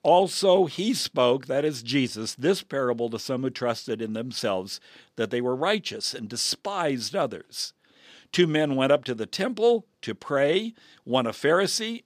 also he spoke that is jesus this parable to some who trusted in themselves that they were righteous and despised others two men went up to the temple to pray one a pharisee